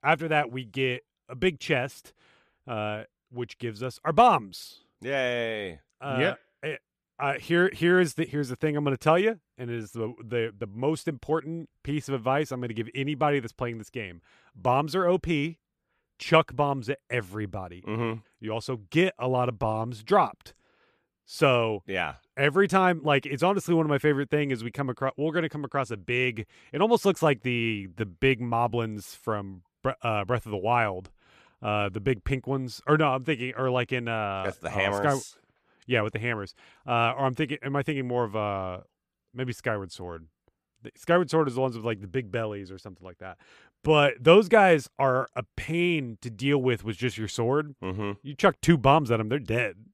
after that we get a big chest uh which gives us our bombs. Yay. Uh, yeah. Uh, here, here is the here is the thing I'm going to tell you, and it is the, the the most important piece of advice I'm going to give anybody that's playing this game. Bombs are op. Chuck bombs at everybody. Mm-hmm. You also get a lot of bombs dropped. So yeah, every time, like it's honestly one of my favorite things. We come across, we're going to come across a big. It almost looks like the, the big moblins from Bre- uh, Breath of the Wild. Uh, the big pink ones, or no, I'm thinking, or like in uh, that's the hammers. Uh, Sky- yeah, with the hammers. Uh, or I'm thinking, am I thinking more of uh, maybe Skyward Sword? The, Skyward Sword is the ones with like the big bellies or something like that. But those guys are a pain to deal with with just your sword. Mm-hmm. You chuck two bombs at them, they're dead.